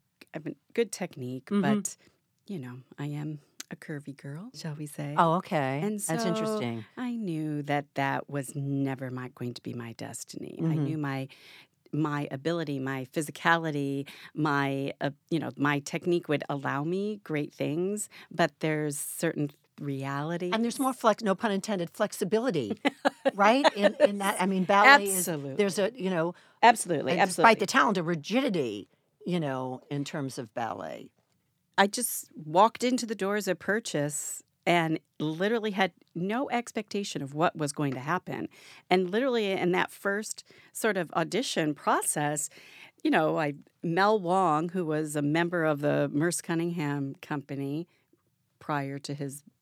have good technique mm-hmm. but you know i am a curvy girl shall we say oh okay and that's so interesting i knew that that was never my, going to be my destiny mm-hmm. i knew my my ability, my physicality, my uh, you know, my technique would allow me great things. But there's certain reality, and there's more flex—no pun intended—flexibility, right? In, in that, I mean, ballet Absolute. is there's a you know, absolutely, and absolutely, despite the talent, a rigidity, you know, in terms of ballet. I just walked into the doors a purchase and literally had no expectation of what was going to happen and literally in that first sort of audition process you know i mel wong who was a member of the merce cunningham company prior to his